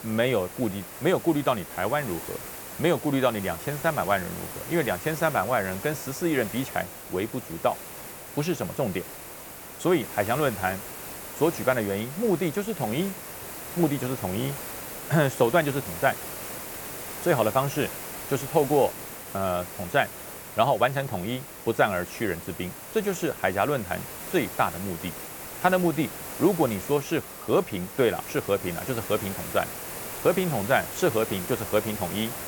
没有顾虑，没有顾虑到你台湾如何，没有顾虑到你两千三百万人如何，因为两千三百万人跟十四亿人比起来微不足道，不是什么重点。所以海峡论坛所举办的原因、目的就是统一，目的就是统一，手段就是统战。最好的方式就是透过呃统战，然后完成统一，不战而屈人之兵，这就是海峡论坛。最大的目的，他的目的，如果你说是和平，对了，是和平了，就是和平统战，和平统战是和平，就是和平统一